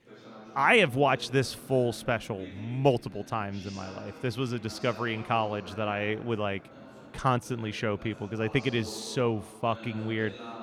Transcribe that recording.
i have watched this full special multiple times in my life this was a discovery in college that i would like constantly show people cuz i think it is so fucking weird